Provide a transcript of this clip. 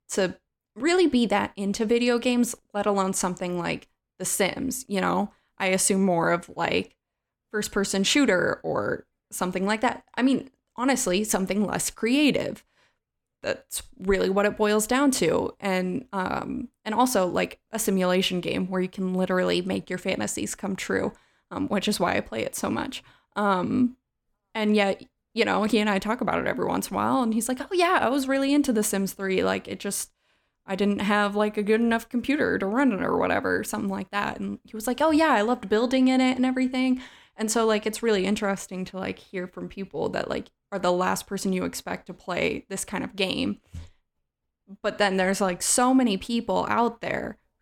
to really be that into video games let alone something like the sims you know i assume more of like first person shooter or something like that i mean honestly something less creative that's really what it boils down to and um and also like a simulation game where you can literally make your fantasies come true um which is why i play it so much um and yet you know, he and I talk about it every once in a while and he's like, "Oh yeah, I was really into The Sims 3. Like it just I didn't have like a good enough computer to run it or whatever, or something like that." And he was like, "Oh yeah, I loved building in it and everything." And so like it's really interesting to like hear from people that like are the last person you expect to play this kind of game. But then there's like so many people out there